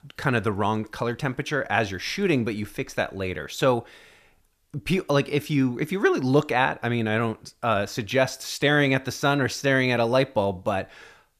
kind of the wrong color temperature as you're shooting, but you fix that later. So like if you if you really look at i mean i don't uh suggest staring at the sun or staring at a light bulb but